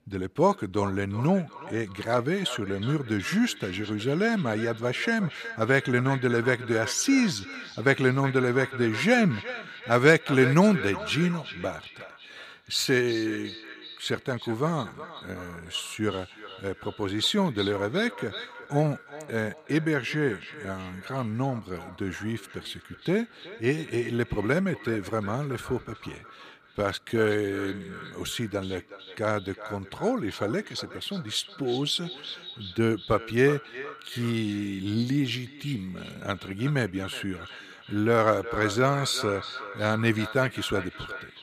de l'époque dont le nom est gravé sur le mur de Juste à Jérusalem, à Yad Vashem avec le nom de l'évêque de Assise avec le nom de l'évêque de Gênes avec le nom de Gino Bartali Ces, certains couvents euh, sur euh, proposition de leur évêque ont euh, hébergé un grand nombre de Juifs persécutés et, et le problème était vraiment les faux papiers, parce que, aussi dans le cas de contrôle, il fallait que ces personnes disposent de papiers qui légitiment, entre guillemets bien sûr, leur présence en évitant qu'ils soient déportés.